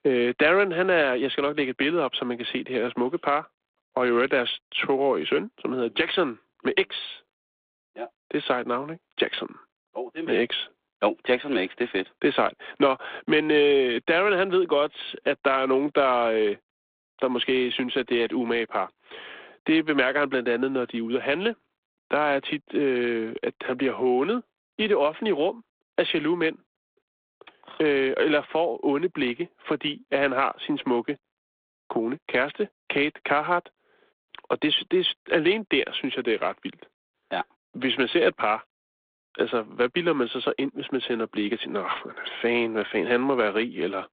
Øh, Darren, han er, jeg skal nok lægge et billede op, så man kan se det her smukke par, og jo er deres toårige søn, som hedder Jackson med X. Ja. Det er et sejt navn, ikke? Jackson oh, det er med X. Jo, oh, Jackson med X, det er fedt. Det er sejt. Nå, men øh, Darren, han ved godt, at der er nogen, der, øh, der måske synes, at det er et umage par. Det bemærker han blandt andet, når de er ude at handle. Der er tit, øh, at han bliver hånet i det offentlige rum af sjalu Øh, eller får onde blikke, fordi at han har sin smukke kone, kæreste, Kate Carhart. Og det, er alene der, synes jeg, det er ret vildt. Ja. Hvis man ser et par, altså, hvad bilder man så så ind, hvis man sender blikke til, nå, hvad fanden, hvad han må være rig, eller,